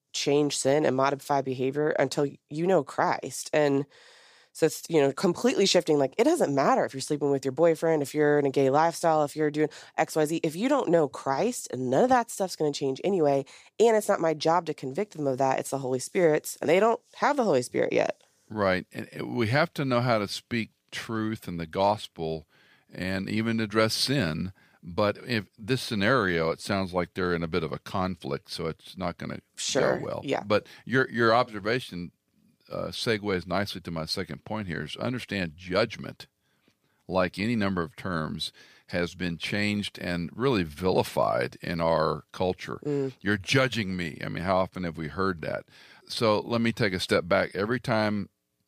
change sin and modify behavior until you know Christ. And so it's, you know, completely shifting. Like, it doesn't matter if you're sleeping with your boyfriend, if you're in a gay lifestyle, if you're doing XYZ. If you don't know Christ, and none of that stuff's going to change anyway. And it's not my job to convict them of that. It's the Holy Spirit's, and they don't have the Holy Spirit yet. Right. And we have to know how to speak. Truth and the gospel, and even address sin. But if this scenario, it sounds like they're in a bit of a conflict, so it's not going to sure. go well. Yeah. But your your observation uh, segues nicely to my second point here: is understand judgment. Like any number of terms, has been changed and really vilified in our culture. Mm. You're judging me. I mean, how often have we heard that? So let me take a step back. Every time.